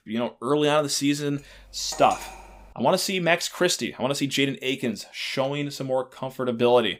you know, early on of the season stuff. I want to see Max Christie. I want to see Jaden Akins showing some more comfortability.